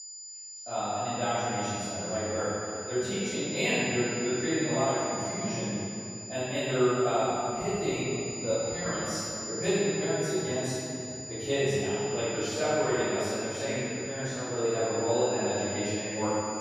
an indoctrination center right mm-hmm. where they're teaching and they're they're creating a lot of confusion and, and they're uh, pitting the parents they're pitting the parents against the kids now like they're separating us and they're saying that the parents don't really have a role in that education anymore